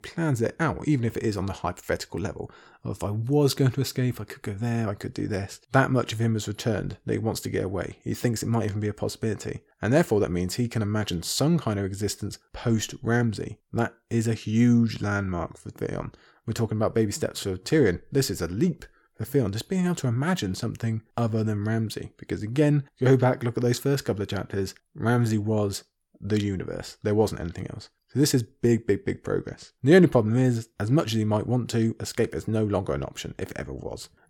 plans it out, even if it is on the hypothetical level. Oh, if I was going to escape, I could go there, I could do this. That much of him has returned that he wants to get away. He thinks it might even be a possibility. And therefore, that means he can imagine some kind of existence post Ramsey. That is a huge landmark for Theon. We're talking about baby steps for Tyrion. This is a leap. Fionn just being able to imagine something other than Ramsey. Because again, go back, look at those first couple of chapters, Ramsey was the universe. There wasn't anything else. So this is big, big, big progress. The only problem is, as much as he might want to, escape is no longer an option, if it ever was.